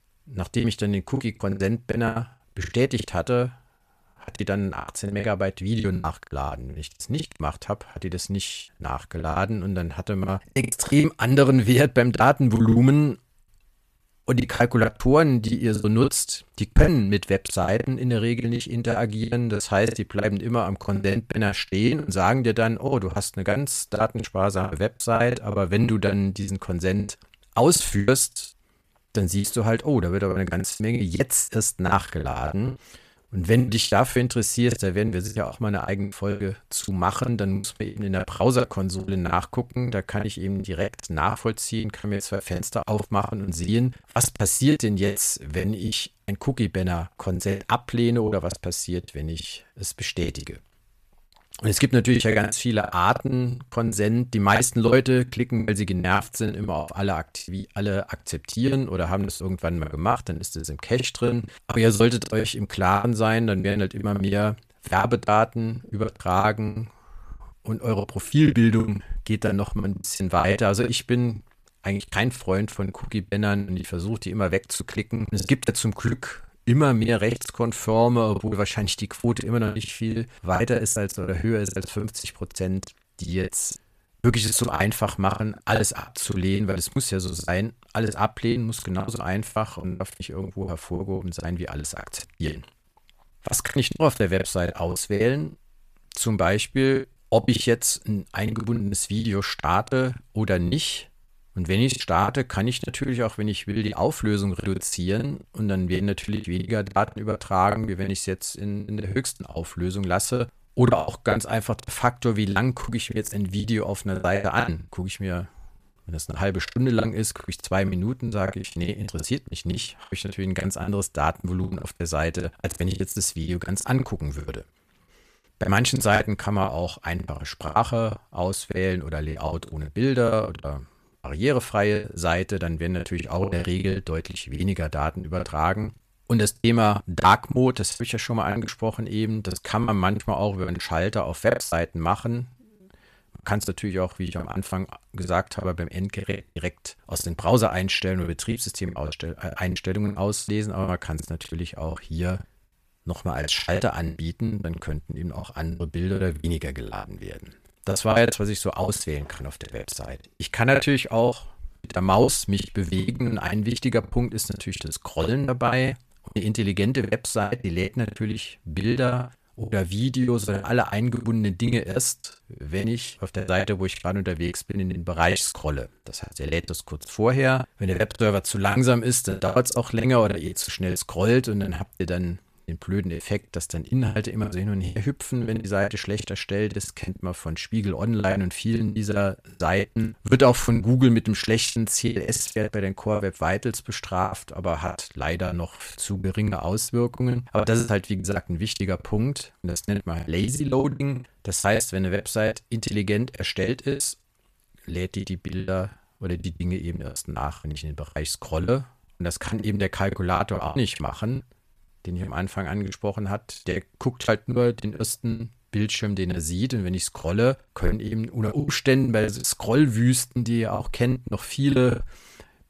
nachdem ich dann den cookie konsent banner Bestätigt hatte, hat die dann ein 18-Megabyte-Video nachgeladen. Wenn ich das nicht gemacht habe, hat die das nicht nachgeladen und dann hatte man einen extrem anderen Wert beim Datenvolumen. Und die Kalkulatoren, die ihr so nutzt, die können mit Webseiten in der Regel nicht interagieren. Das heißt, die bleiben immer am Konsent-Banner stehen und sagen dir dann: Oh, du hast eine ganz datensparsame Website, aber wenn du dann diesen Konsent ausführst, dann siehst du halt, oh, da wird aber eine ganze Menge jetzt erst nachgeladen. Und wenn du dich dafür interessierst, da werden wir sicher auch mal eine eigene Folge zu machen. Dann muss man eben in der Browserkonsole nachgucken. Da kann ich eben direkt nachvollziehen. Kann mir zwei Fenster aufmachen und sehen, was passiert denn jetzt, wenn ich ein Cookie-Banner-Konsent ablehne oder was passiert, wenn ich es bestätige. Und es gibt natürlich ja ganz viele Arten Konsent. Die meisten Leute klicken, weil sie genervt sind, immer auf alle, Aktivi- alle akzeptieren oder haben das irgendwann mal gemacht, dann ist es im Cache drin. Aber ihr solltet euch im Klaren sein, dann werden halt immer mehr Werbedaten übertragen und eure Profilbildung geht dann nochmal ein bisschen weiter. Also ich bin eigentlich kein Freund von Cookie-Bannern und ich versuche die immer wegzuklicken. Und es gibt ja zum Glück immer mehr rechtskonforme, obwohl wahrscheinlich die Quote immer noch nicht viel weiter ist als, oder höher ist als 50%, die jetzt wirklich es so einfach machen, alles abzulehnen, weil es muss ja so sein, alles ablehnen muss genauso einfach und darf nicht irgendwo hervorgehoben sein, wie alles akzeptieren. Was kann ich noch auf der Website auswählen? Zum Beispiel, ob ich jetzt ein eingebundenes Video starte oder nicht. Und wenn ich es starte, kann ich natürlich auch, wenn ich will, die Auflösung reduzieren. Und dann werden natürlich weniger Daten übertragen, wie wenn ich es jetzt in, in der höchsten Auflösung lasse. Oder auch ganz einfach der Faktor, wie lang gucke ich mir jetzt ein Video auf einer Seite an. Gucke ich mir, wenn das eine halbe Stunde lang ist, gucke ich zwei Minuten, sage ich, nee, interessiert mich nicht. Habe ich natürlich ein ganz anderes Datenvolumen auf der Seite, als wenn ich jetzt das Video ganz angucken würde. Bei manchen Seiten kann man auch einfache Sprache auswählen oder Layout ohne Bilder oder. Barrierefreie Seite, dann werden natürlich auch in der Regel deutlich weniger Daten übertragen. Und das Thema Dark Mode, das habe ich ja schon mal angesprochen eben, das kann man manchmal auch über einen Schalter auf Webseiten machen. Man kann es natürlich auch, wie ich am Anfang gesagt habe, beim Endgerät direkt aus den Browser einstellen oder Betriebssystemeinstellungen auslesen, aber man kann es natürlich auch hier nochmal als Schalter anbieten, dann könnten eben auch andere Bilder oder weniger geladen werden. Das war jetzt, was ich so auswählen kann auf der Website. Ich kann natürlich auch mit der Maus mich bewegen und ein wichtiger Punkt ist natürlich das Scrollen dabei. Und eine intelligente Website, die lädt natürlich Bilder oder Videos oder alle eingebundenen Dinge erst, wenn ich auf der Seite, wo ich gerade unterwegs bin, in den Bereich scrolle. Das heißt, er lädt das kurz vorher. Wenn der Webserver zu langsam ist, dann dauert es auch länger oder ihr zu schnell scrollt und dann habt ihr dann. Den blöden Effekt, dass dann Inhalte immer so hin und her hüpfen, wenn die Seite schlecht erstellt ist, kennt man von Spiegel Online und vielen dieser Seiten. Wird auch von Google mit dem schlechten CLS-Wert bei den Core Web Vitals bestraft, aber hat leider noch zu geringe Auswirkungen. Aber das ist halt wie gesagt ein wichtiger Punkt und das nennt man Lazy Loading. Das heißt, wenn eine Website intelligent erstellt ist, lädt die die Bilder oder die Dinge eben erst nach, wenn ich in den Bereich scrolle. Und das kann eben der Kalkulator auch nicht machen den ich am Anfang angesprochen hat, der guckt halt nur den ersten Bildschirm, den er sieht. Und wenn ich scrolle, können eben unter Umständen bei Scrollwüsten, die ihr auch kennt, noch viele